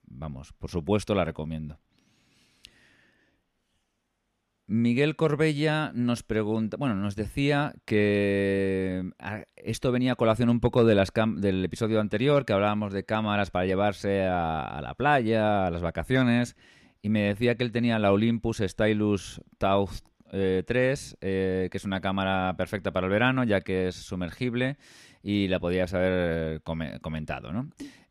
vamos, por supuesto la recomiendo Miguel Corbella nos pregunta, bueno, nos decía que esto venía a colación un poco de las cam- del episodio anterior, que hablábamos de cámaras para llevarse a-, a la playa a las vacaciones, y me decía que él tenía la Olympus Stylus Tau 3, eh, eh, que es una cámara perfecta para el verano, ya que es sumergible, y la podías haber come- comentado, ¿no? Eh,